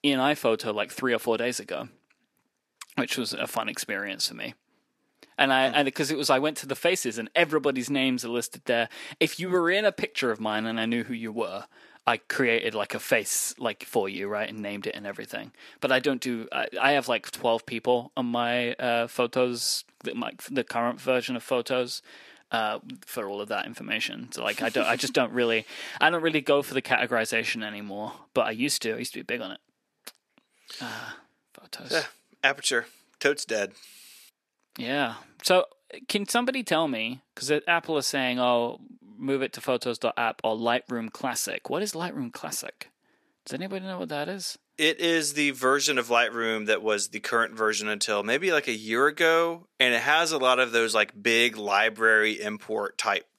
in iphoto like three or four days ago, which was a fun experience for me. and because oh. it was, i went to the faces, and everybody's names are listed there. if you were in a picture of mine and i knew who you were, I created like a face, like for you, right? And named it and everything. But I don't do, I, I have like 12 people on my uh, photos, like the, the current version of photos uh, for all of that information. So, like, I don't, I just don't really, I don't really go for the categorization anymore. But I used to, I used to be big on it. Uh, photos. Yeah. Aperture. Toad's dead. Yeah. So, can somebody tell me because apple is saying oh move it to photos.app or lightroom classic what is lightroom classic does anybody know what that is it is the version of lightroom that was the current version until maybe like a year ago and it has a lot of those like big library import type